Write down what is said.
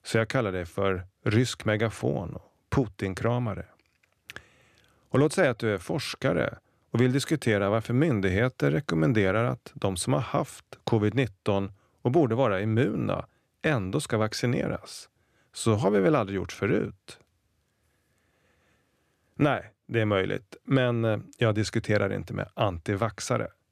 så jag kallar dig för rysk megafon och Putinkramare. Och låt säga att du är forskare och vill diskutera varför myndigheter rekommenderar att de som har haft covid-19 och borde vara immuna ändå ska vaccineras. Så har vi väl aldrig gjort förut? Nej, det är möjligt, men jag diskuterar inte med antivaxare.